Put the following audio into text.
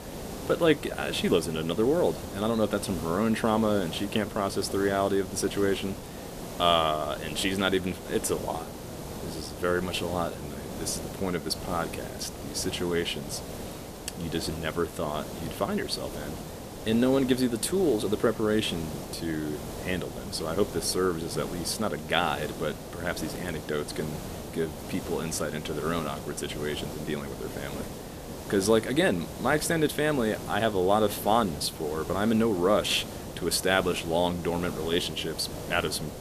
But like, she lives in another world, and I don't know if that's from her own trauma, and she can't process the reality of the situation. Uh, And she's not even—it's a lot. This is very much a lot, and this is the point of this podcast: these situations you just never thought you'd find yourself in and no one gives you the tools or the preparation to handle them so i hope this serves as at least not a guide but perhaps these anecdotes can give people insight into their own awkward situations in dealing with their family because like again my extended family i have a lot of fondness for but i'm in no rush to establish long dormant relationships out of some